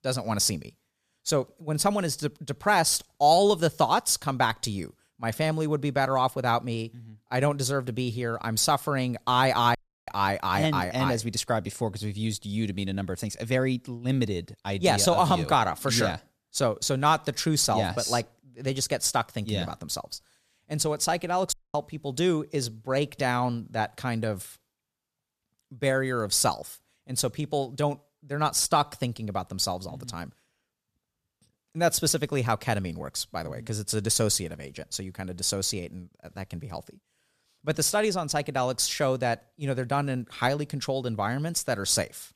doesn't want to see me." So when someone is de- depressed, all of the thoughts come back to you. My family would be better off without me. Mm-hmm. I don't deserve to be here. I'm suffering. I, I, I, I, and, I, And I. as we described before, because we've used you to mean a number of things, a very limited idea. Yeah. So ahamkara for sure. Yeah. So, so not the true self, yes. but like they just get stuck thinking yeah. about themselves. And so what psychedelics help people do is break down that kind of barrier of self. And so people don't, they're not stuck thinking about themselves all mm-hmm. the time. And that's specifically how ketamine works by the way because it's a dissociative agent so you kind of dissociate and that can be healthy but the studies on psychedelics show that you know they're done in highly controlled environments that are safe